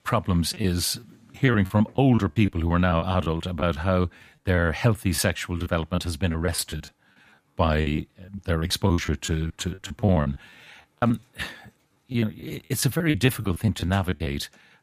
problems is hearing from older people who are now adult about how. Their healthy sexual development has been arrested by their exposure to to, to porn. Um, you know, it's a very difficult thing to navigate.